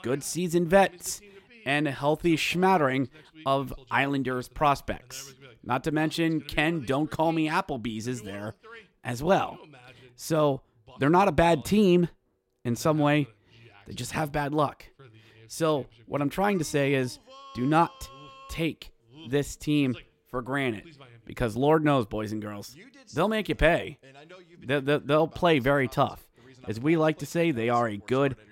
good season vets, and a healthy smattering of Islanders prospects. Not to mention, Ken Don't Call Me Applebees is there as well. So they're not a bad team in some way. They just have bad luck. So what I'm trying to say is, do not take this team for granted because, Lord knows, boys and girls, they'll make you pay. They'll play very tough. As we like to say, they are a good,